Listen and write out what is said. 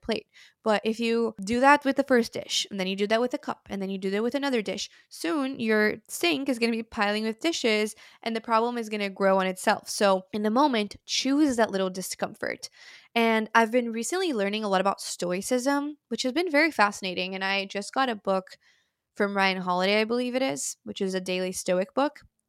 plate. But if you do that with the first dish, and then you do that with a cup, and then you do that with another dish, soon your sink is going to be piling with dishes, and the problem is going to grow on itself. So in the moment, choose that little discomfort. And I've been recently learning a lot about stoicism, which has been very fascinating. And I just got a book from Ryan Holiday, I believe it is, which is a daily stoic book.